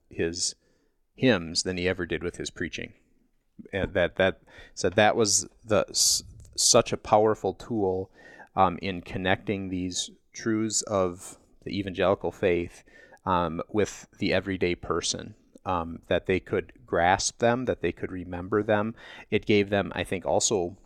his hymns than he ever did with his preaching and that that said so that was the such a powerful tool um, in connecting these truths of the evangelical faith um, with the everyday person um, that they could grasp them that they could remember them it gave them i think also